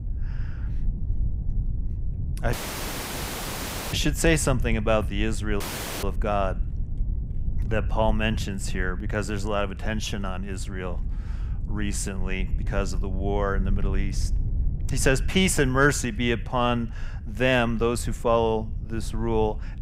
I should say something about the Israel of God that Paul mentions here because there's a lot of attention on Israel recently because of the war in the Middle East. He says, Peace and mercy be upon them, those who follow this rule,